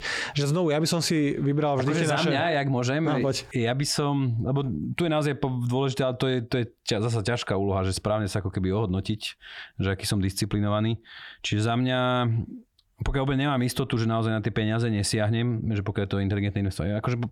Že znovu, ja by som si vybral vždy tie za še... Mňa, jak môžem, môže ja by som... Lebo tu je naozaj dôležité, ale to je, je zase ťažká úloha, že správne sa ako keby ohodnotiť, že aký som disciplinovaný. Čiže za mňa pokiaľ vôbec nemám istotu, že naozaj na tie peniaze nesiahnem, že pokiaľ je to inteligentné investovanie. Akože